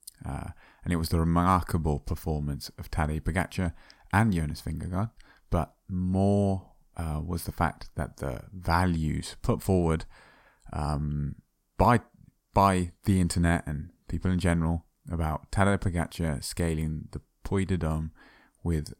and it was the remarkable performance of Tade Pogacar and Jonas Vingegaard. But more uh, was the fact that the values put forward um, by by the internet and people in general about Tade Pogacar scaling the Puy de Dôme with